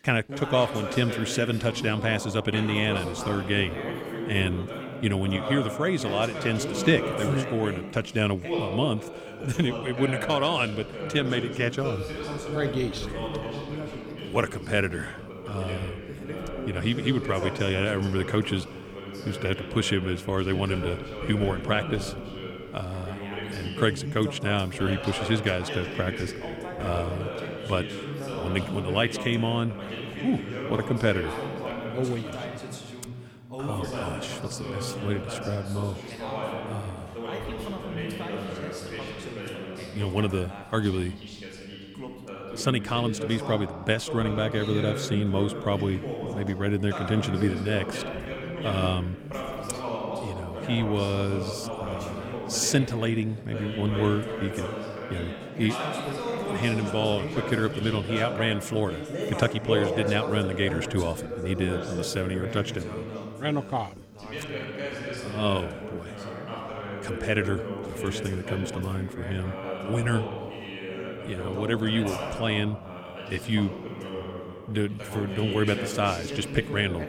kind of took off when tim threw seven touchdown passes up at indiana in his third game and you know, when you hear the phrase a lot, it tends to stick. If they were mm-hmm. scoring a touchdown a, a month, then it, it wouldn't have caught on. But Tim made it catch on. Craig Yeast. What a competitor. Uh, you know, he, he would probably tell you. I remember the coaches used to have to push him as far as they want him to do more in practice. Uh, and Craig's a coach now. I'm sure he pushes his guys to practice. Uh, but when the, when the lights came on, whew, what a competitor. Mo Williams. Oh, gosh. What's the best way to describe Mo? Uh, uh, you know, one of the arguably Sonny Collins to me is probably the best running back ever that I've seen. Mo's probably maybe right in their contention to be the next. Um, you know, he was uh, scintillating, maybe one word. He could, you know, he handed him ball and a quick hitter up the middle, and he outran Florida. Kentucky players didn't outrun the Gators too often, and he did on a 70 yard touchdown run. Randall Cobb. Oh boy, competitor is the first thing that comes to mind for him. Winner, you know, whatever you were playing, if you for, don't worry about the size, just pick Randall.